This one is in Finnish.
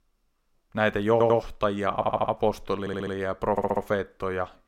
näitä johtajia, apostolia ja profeettoja,